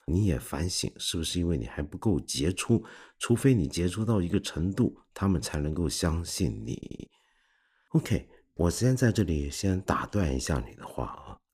你也反省，是不是因为你还不够杰出？除非你杰出到一个程度，他们才能够相信你。OK，我先在这里先打断一下你的话啊。嗯，你